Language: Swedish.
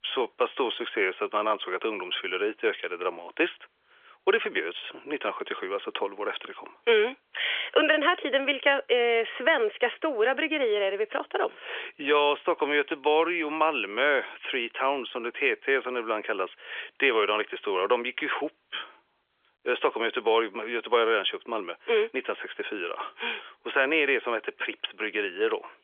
så pass stor succé så att man ansåg att ungdomsfylleriet ökade dramatiskt och det förbjöds 1977, alltså 12 år efter det kom. Mm. Vilka eh, svenska stora bryggerier är det vi pratar om? Ja, Stockholm, Göteborg och Malmö, Three Towns, som, som det ibland kallas, det var ju de riktigt stora. De gick ihop, eh, Stockholm Göteborg, Göteborg har redan köpt Malmö, mm. 1964. Mm. Och Sen är det som heter Pripps bryggerier. Då. Just